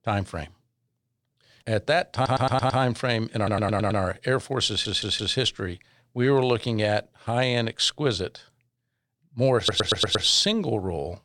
time frame at that time frame in our air force's history we were looking at high-end exquisite more single role